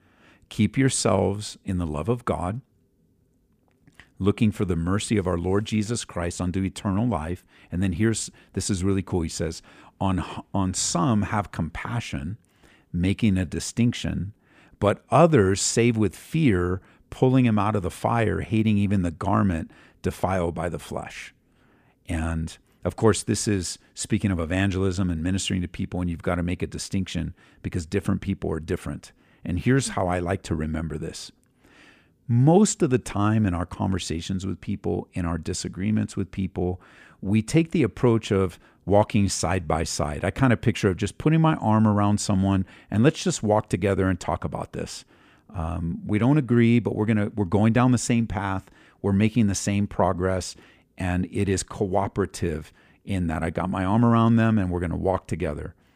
keep yourselves in the love of god looking for the mercy of our lord jesus christ unto eternal life and then here's this is really cool he says on on some have compassion making a distinction but others save with fear pulling him out of the fire hating even the garment defiled by the flesh and of course this is speaking of evangelism and ministering to people and you've got to make a distinction because different people are different and here's how i like to remember this most of the time in our conversations with people, in our disagreements with people, we take the approach of walking side by side. I kind of picture of just putting my arm around someone and let's just walk together and talk about this. Um, we don't agree, but we're gonna we're going down the same path. We're making the same progress, and it is cooperative in that I got my arm around them and we're gonna walk together.